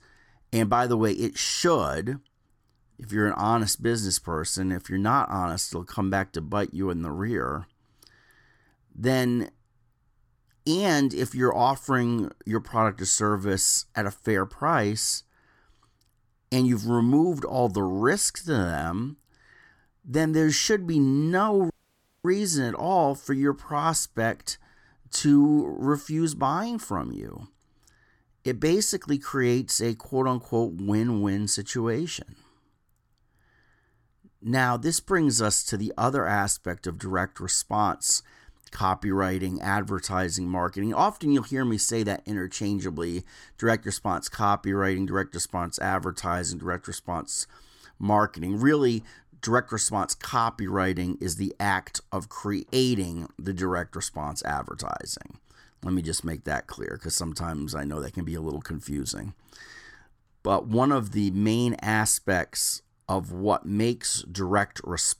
and by the way, it should, if you're an honest business person, if you're not honest, it'll come back to bite you in the rear. Then, and if you're offering your product or service at a fair price, and you've removed all the risk to them, then there should be no reason at all for your prospect to refuse buying from you. It basically creates a quote unquote win win situation. Now, this brings us to the other aspect of direct response copywriting, advertising, marketing. Often you'll hear me say that interchangeably. Direct response copywriting, direct response advertising, direct response marketing. Really, direct response copywriting is the act of creating the direct response advertising. Let me just make that clear cuz sometimes I know that can be a little confusing. But one of the main aspects of what makes direct